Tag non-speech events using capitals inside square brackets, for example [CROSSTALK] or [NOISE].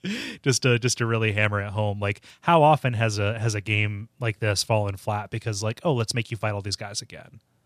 [LAUGHS] just to just to really hammer it home like how often has a has a game like this fallen flat because like oh let's make you fight all these guys again